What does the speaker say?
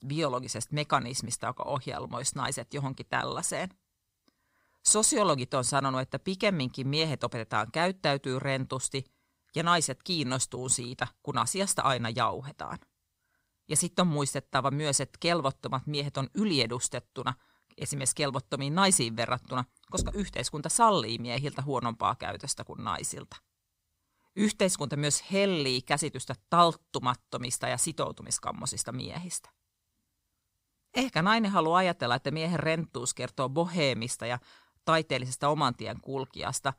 biologisesta mekanismista, joka ohjelmoisi naiset johonkin tällaiseen. Sosiologit on sanonut, että pikemminkin miehet opetetaan käyttäytyy rentusti ja naiset kiinnostuu siitä, kun asiasta aina jauhetaan. Ja sitten on muistettava myös, että kelvottomat miehet on yliedustettuna esimerkiksi kelvottomiin naisiin verrattuna, koska yhteiskunta sallii miehiltä huonompaa käytöstä kuin naisilta. Yhteiskunta myös hellii käsitystä talttumattomista ja sitoutumiskammosista miehistä. Ehkä nainen haluaa ajatella, että miehen renttuus kertoo boheemista ja taiteellisesta oman tien kulkijasta,